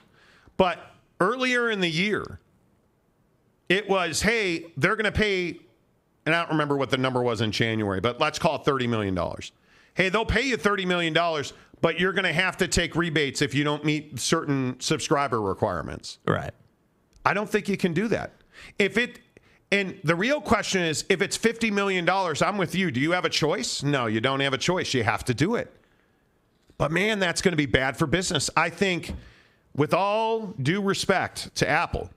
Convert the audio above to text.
but earlier in the year it was hey they're going to pay and i don't remember what the number was in january but let's call it $30 million hey they'll pay you $30 million but you're going to have to take rebates if you don't meet certain subscriber requirements right i don't think you can do that if it and the real question is if it's $50 million i'm with you do you have a choice no you don't have a choice you have to do it but man that's going to be bad for business. I think with all due respect to Apple.